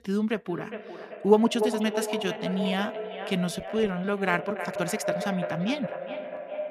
pura. Hubo muchas de esas metas que yo tenía que no se pudieron lograr por factores externos a mí también.